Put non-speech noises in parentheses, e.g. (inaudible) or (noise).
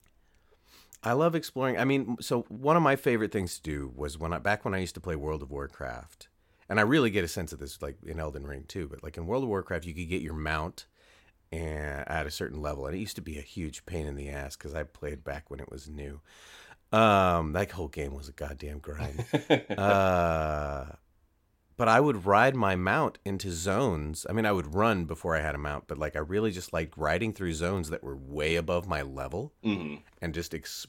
I love exploring. I mean, so one of my favorite things to do was when I back when I used to play World of Warcraft, and I really get a sense of this like in Elden Ring too, but like in World of Warcraft, you could get your mount and at a certain level, and it used to be a huge pain in the ass because I played back when it was new. Um, that whole game was a goddamn grind. (laughs) uh but I would ride my mount into zones. I mean, I would run before I had a mount. But like, I really just like riding through zones that were way above my level mm-hmm. and just